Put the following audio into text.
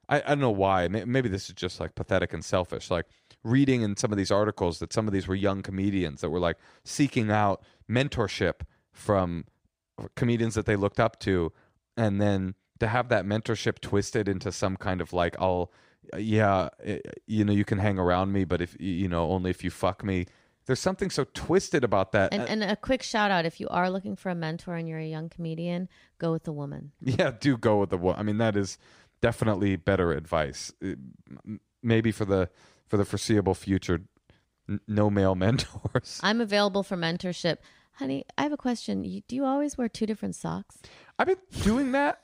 I, I don't know why. Maybe this is just like pathetic and selfish. Like reading in some of these articles that some of these were young comedians that were like seeking out mentorship from. Comedians that they looked up to, and then to have that mentorship twisted into some kind of like, I'll, oh, yeah, you know, you can hang around me, but if you know, only if you fuck me. There's something so twisted about that. And, uh, and a quick shout out: if you are looking for a mentor and you're a young comedian, go with the woman. Yeah, do go with the woman. I mean, that is definitely better advice. Maybe for the for the foreseeable future, n- no male mentors. I'm available for mentorship. Honey, I have a question. You, do you always wear two different socks? I've been doing that,